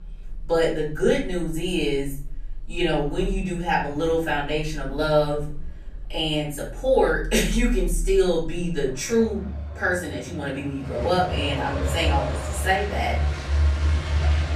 But the good news is, you know, when you do have a little foundation of love and support you can still be the true person that you want to be when you grow up and I'm saying all this to say that